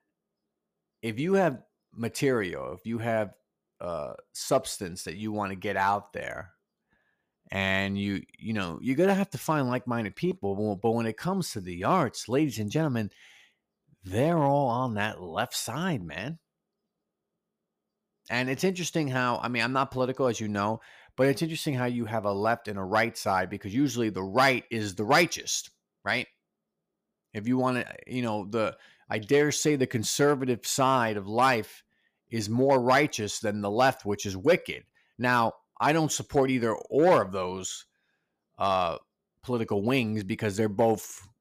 if you have material, if you have uh, substance that you want to get out there, and you you know you're gonna have to find like-minded people, but when it comes to the arts, ladies and gentlemen. They're all on that left side, man and it's interesting how I mean I'm not political as you know, but it's interesting how you have a left and a right side because usually the right is the righteous, right? If you want to you know the I dare say the conservative side of life is more righteous than the left which is wicked. Now I don't support either or of those uh, political wings because they're both